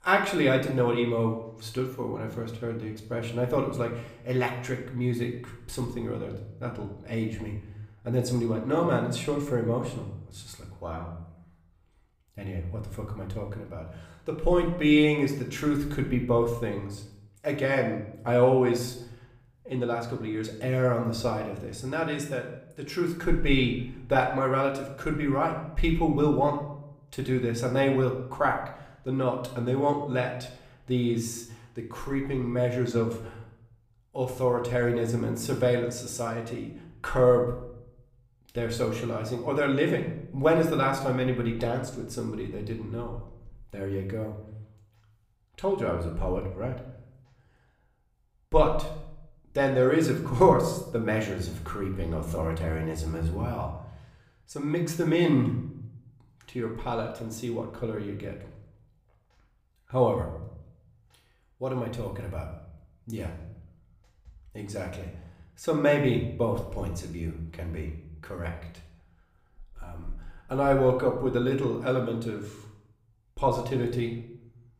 actually, I didn't know what emo stood for when I first heard the expression. I thought it was like electric music, something or other. That'll age me. And then somebody went, no, man, it's short for emotional. I was just like, wow. Anyway, what the fuck am I talking about? The point being is the truth could be both things. Again, I always, in the last couple of years, err on the side of this. And that is that the truth could be that my relative could be right. People will want to do this and they will crack the nut and they won't let these, the creeping measures of authoritarianism and surveillance society curb their socializing or their living. When is the last time anybody danced with somebody they didn't know? There you go. Told you I was a poet, right? But then there is, of course, the measures of creeping authoritarianism as well. So mix them in to your palette and see what color you get. However, what am I talking about? Yeah, exactly. So maybe both points of view can be correct. Um, and I woke up with a little element of positivity